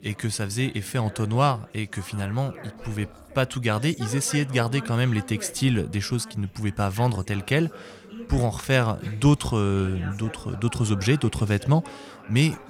et que ça faisait effet en tonnoir et que finalement, ils pouvaient pas tout garder. Ils essayaient de garder quand même les textiles, des choses qu'ils ne pouvaient pas vendre telles quelles pour en refaire d'autres, d'autres, d'autres objets, d'autres vêtements. Mais